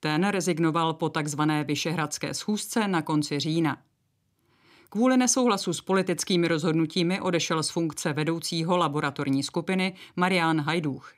Ten rezignoval po tzv. vyšehradské schůzce na konci října. Kvůli nesouhlasu s politickými rozhodnutími odešel z funkce vedoucího laboratorní skupiny Marián Hajduch.